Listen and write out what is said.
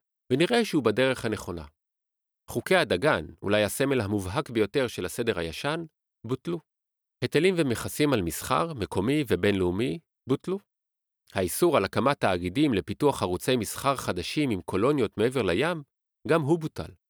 ונראה שהוא בדרך הנכונה. חוקי הדגן, אולי הסמל המובהק ביותר של הסדר הישן, בוטלו. היטלים ומכסים על מסחר, מקומי ובינלאומי, בוטלו. האיסור על הקמת תאגידים לפיתוח ערוצי מסחר חדשים עם קולוניות מעבר לים, גם הוא בוטל.